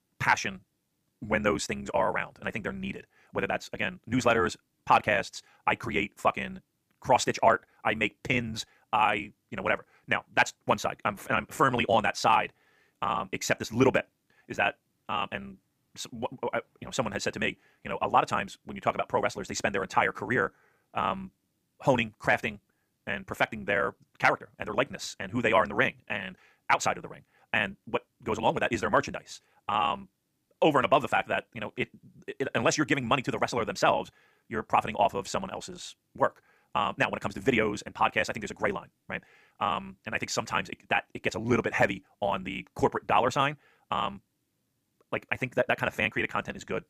passion when those things are around, and I think they're needed. Whether that's again newsletters, podcasts, I create fucking cross stitch art, I make pins, I you know whatever. Now that's one side. I'm and I'm firmly on that side. um, Except this little bit is that, um, and you know someone has said to me, you know a lot of times when you talk about pro wrestlers, they spend their entire career. Honing, crafting, and perfecting their character and their likeness and who they are in the ring and outside of the ring. And what goes along with that is their merchandise. Um, over and above the fact that, you know, it, it, it, unless you're giving money to the wrestler themselves, you're profiting off of someone else's work. Um, now, when it comes to videos and podcasts, I think there's a gray line, right? Um, and i think sometimes it, that it gets a little bit heavy on the corporate dollar sign um like i think that that kind of fan created content is good